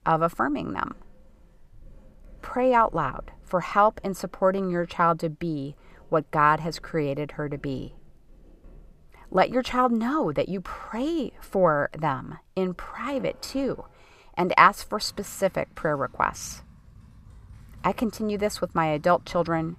of affirming them. Pray out loud for help in supporting your child to be what God has created her to be. Let your child know that you pray for them in private too and ask for specific prayer requests. I continue this with my adult children